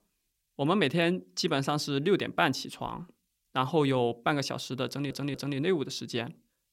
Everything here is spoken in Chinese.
我们每天基本上是六点半起床，然后有半个小时的整理内务的时间，